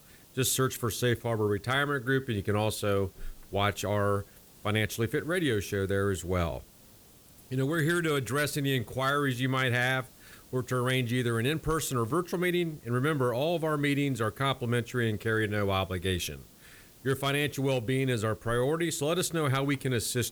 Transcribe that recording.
Just search for Safe Harbor Retirement Group, and you can also watch our Financially Fit radio show there as well. You know, we're here to address any inquiries you might have or to arrange either an in person or virtual meeting. And remember, all of our meetings are complimentary and carry no obligation. Your financial well being is our priority, so let us know how we can